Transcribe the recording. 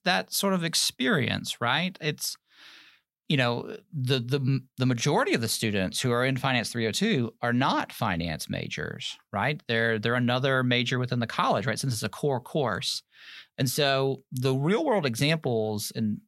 that sort of experience, right? It's. You know the, the the majority of the students who are in Finance 302 are not finance majors, right? They're they're another major within the college, right? Since it's a core course, and so the real world examples and